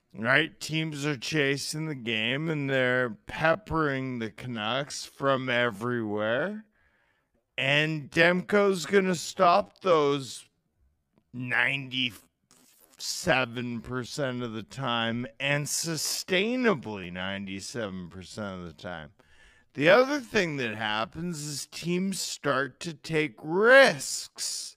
right? Teams are chasing the game and they're peppering the Canucks from everywhere and Demko's going to stop those 95. 7% of the time and sustainably 97% of the time the other thing that happens is teams start to take risks